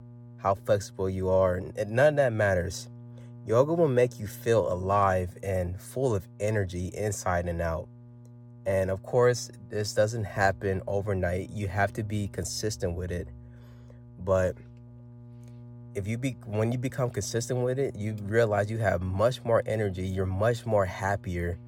how flexible you are, none of that matters. Yoga will make you feel alive and full of energy inside and out. And of course, this doesn't happen overnight, you have to be consistent with it. But if you be, when you become consistent with it, you realize you have much more energy, you're much more happier,